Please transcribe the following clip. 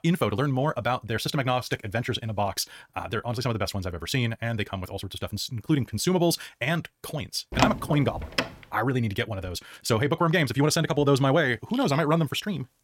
to learn more about their system agnostic adventures in a box uh, they're honestly some of the best ones i've ever seen and they come with all sorts of stuff including consumables and coins and i'm a coin goblin i really need to get one of those so hey bookworm games if you want to send a couple of those my way who knows i might run them for stream